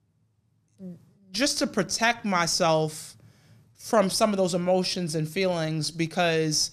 just to protect myself from some of those emotions and feelings because